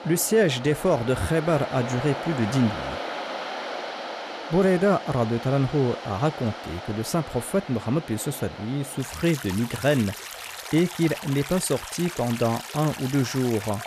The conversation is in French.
Le siège d'effort de Khaybar a duré plus de dix nuits. Boureda Ra a raconté que le Saint-Prophète Mohammed souffrait de migraine et qu'il n'est pas sorti pendant un ou deux jours.